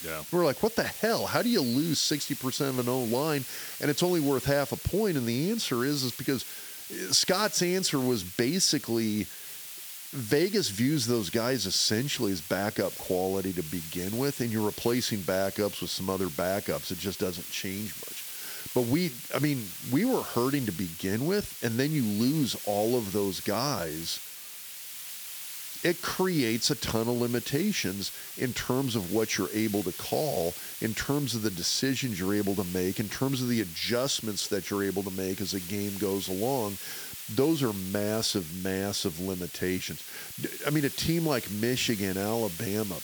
Yeah. And we're like, "What the hell? How do you lose 60% of an O-line and it's only worth half a point?" And the answer is is because Scott's answer was basically Vegas views those guys essentially as backup quality to begin with, and you're replacing backups with some other backups. It just doesn't change much. But we, I mean, we were hurting to begin with, and then you lose all of those guys. It creates a ton of limitations in terms of what you're able to call, in terms of the decisions you're able to make, in terms of the adjustments that you're able to make as a game goes along. Those are massive, massive limitations. I mean, a team like Michigan, Alabama,